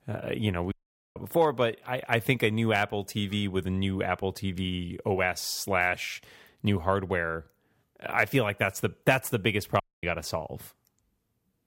Uh, you know we've about it before, but I, I think a new Apple TV with a new Apple TV OS slash new hardware. I feel like that's the that's the biggest problem you got to solve.